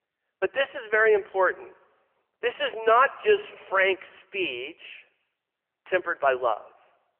But this is very important. This is not just frank speech tempered by love.